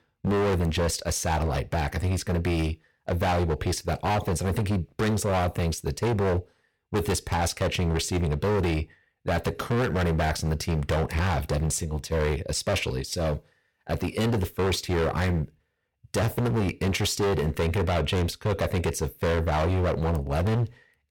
more than just a satellite back. I think he's going to be a valuable piece of that offense. And I think he brings a lot of things to the table with this pass catching, receiving ability that the current running backs on the team don't have, Devin Singletary especially. So at the end of the first year, I'm definitely interested in thinking about James Cook. I think it's a fair value at 111.